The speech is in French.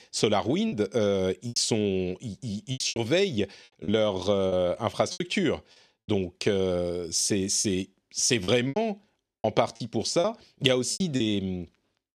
Solar Wind, euh, ils, ils, ils surveillent leur euh, infrastructure. Donc euh, c'est, c'est, c'est vraiment... En partie pour ça, il y a aussi des,